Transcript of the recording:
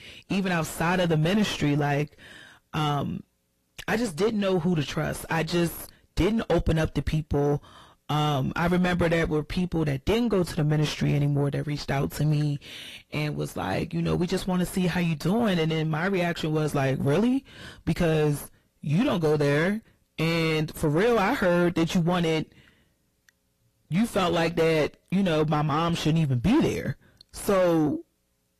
even outside of the ministry like um i just didn't know who to trust i just didn't open up to people um, I remember that were people that didn't go to the ministry anymore that reached out to me and was like, you know, we just want to see how you doing. And then my reaction was like, Really? Because you don't go there. And for real, I heard that you wanted you felt like that, you know, my mom shouldn't even be there. So